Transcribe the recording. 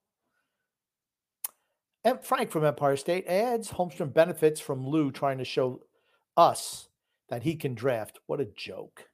Frank from Empire State adds Holmstrom benefits from Lou trying to show us that he can draft. What a joke.